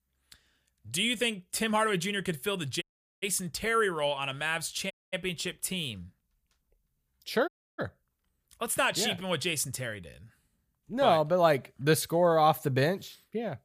Do you think Tim Hardaway Jr. could fill the Jason Terry role on a Mavs championship team? Sure. Let's not yeah. cheapen what Jason Terry did. No, but. but like the score off the bench. Yeah.